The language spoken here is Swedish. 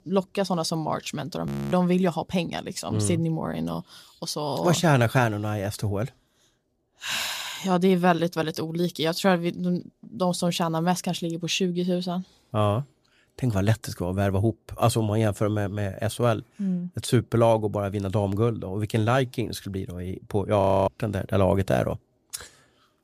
locka sådana som Marchment och de De vill ju ha pengar liksom, mm. Sidney Morin och, och så. Vad tjänar stjärnorna i SHL? Ja, det är väldigt, väldigt olika. Jag tror att vi, de, de som tjänar mest kanske ligger på 20 000. Ja, tänk vad lätt det ska vara att värva ihop. Alltså om man jämför med, med SHL. Mm. Ett superlag och bara vinna damguld. Då. Och vilken liking det skulle bli då i, på, ja, orten där, där laget är då.